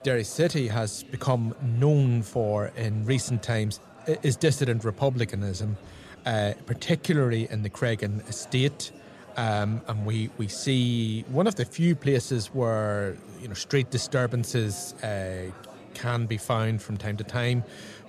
Derry City has become known for in recent times is dissident republicanism, uh, particularly in the Craigan Estate, um, and we we see one of the few places where you know street disturbances. Uh, can be found from time to time.